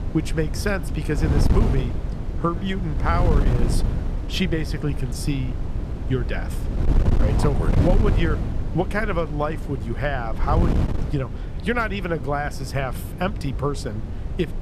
which makes sense because in this movie, her mutant power is she basically can see your death right Awkward. so what would your what kind of a life would you have how would you know you're not even a glass is half empty person if